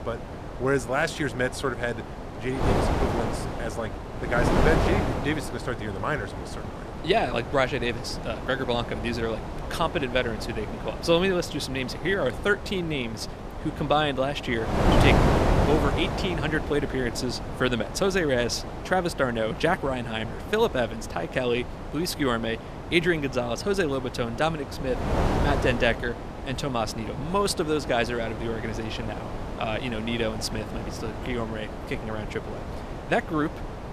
but Whereas last year's Mets sort of had JD Davis equivalents as like the guys on the bench. JD Davis is going to start the year in the minors almost certainly. Yeah, like Rajay Davis, uh, Gregor Blanco. These are like competent veterans who they can co op. So let me list you some names here. Here are 13 names who combined last year to take over 1,800 plate appearances for the Mets Jose Reyes, Travis Darno, Jack Reinheimer, Philip Evans, Ty Kelly, Luis Guarme, Adrian Gonzalez, Jose Lobatone, Dominic Smith. Matt Decker and Tomas Nito. Most of those guys are out of the organization now. Uh, you know, Nito and Smith, maybe still Guillaume Ray kicking around Triple A. That group,